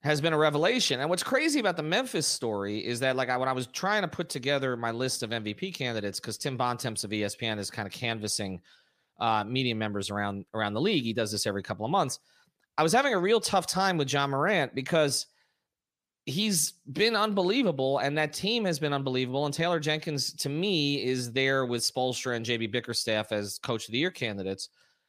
Has been a revelation, and what's crazy about the Memphis story is that, like, I, when I was trying to put together my list of MVP candidates, because Tim BonTEMPS of ESPN is kind of canvassing, uh, media members around around the league, he does this every couple of months. I was having a real tough time with John Morant because he's been unbelievable, and that team has been unbelievable, and Taylor Jenkins to me is there with Spolstra and JB Bickerstaff as Coach of the Year candidates,